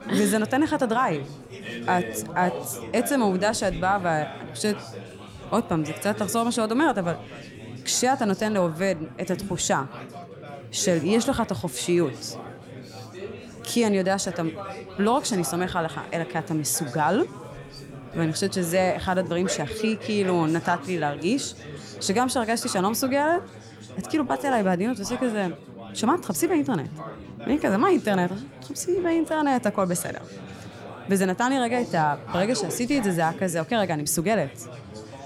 וזה נותן לך את הדרייב. את, את עצם העובדה שאת באה, ואני חושבת, עוד פעם, זה קצת לחזור למה שעוד אומרת, אבל כשאתה נותן לעובד את התחושה של יש לך את החופשיות, כי אני יודע שאתה, לא רק שאני סומך עליך, אלא כי אתה מסוגל, ואני חושבת שזה אחד הדברים שהכי כאילו נתת לי להרגיש, שגם כשהרגשתי שאני לא מסוגלת, את כאילו באתי אליי בעדינות ועושה כזה, שמעת, תחפשי באינטרנט. ואני כזה, מה אינטרנט? תחפשי באינטרנט, הכל בסדר. וזה נתן לי רגע את ה... ברגע שעשיתי את זה, זה היה כזה, אוקיי רגע, אני מסוגלת.